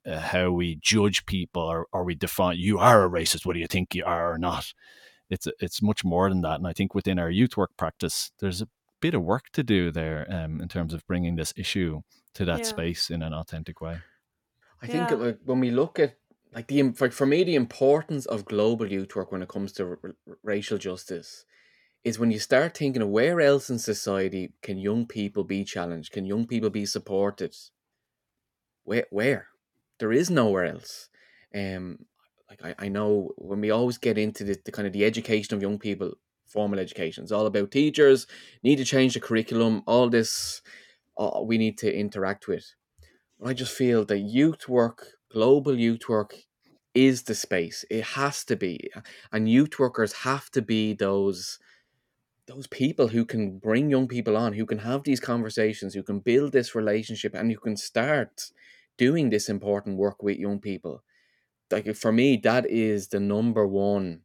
uh, how we judge people or, or we define you are a racist what do you think you are or not it's it's much more than that and i think within our youth work practice there's a bit of work to do there um, in terms of bringing this issue to that yeah. space in an authentic way I think yeah. it, like, when we look at, like, the for, for me, the importance of global youth work when it comes to r- r- racial justice is when you start thinking of where else in society can young people be challenged? Can young people be supported? Where? where? There is nowhere else. Um, like I, I know when we always get into the, the kind of the education of young people, formal education is all about teachers need to change the curriculum. All this all we need to interact with i just feel that youth work global youth work is the space it has to be and youth workers have to be those those people who can bring young people on who can have these conversations who can build this relationship and who can start doing this important work with young people like for me that is the number one